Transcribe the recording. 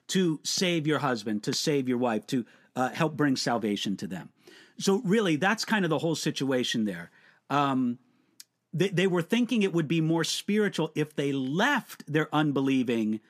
to save your husband, to save your wife, to uh, help bring salvation to them. So really, that's kind of the whole situation there. Um, they, they were thinking it would be more spiritual if they left their unbelieving